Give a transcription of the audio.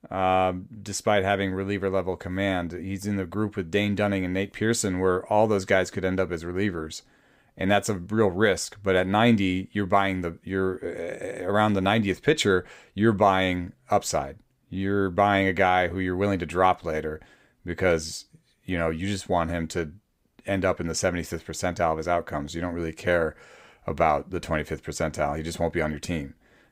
Uh, despite having reliever-level command, he's in the group with Dane Dunning and Nate Pearson, where all those guys could end up as relievers, and that's a real risk. But at 90, you're buying the you're uh, around the 90th pitcher. You're buying upside. You're buying a guy who you're willing to drop later, because you know you just want him to end up in the 75th percentile of his outcomes. You don't really care about the 25th percentile. He just won't be on your team.